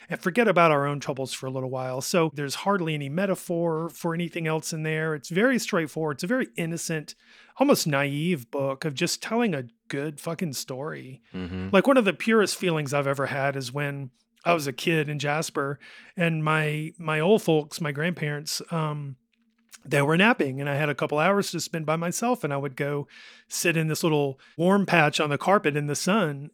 and forget about our own troubles for a little while so there's hardly any metaphor for anything else in there it's very straightforward it's a very innocent almost naive book of just telling a good fucking story mm-hmm. like one of the purest feelings i've ever had is when i was a kid in jasper and my my old folks my grandparents um they were napping, and I had a couple hours to spend by myself. And I would go sit in this little warm patch on the carpet in the sun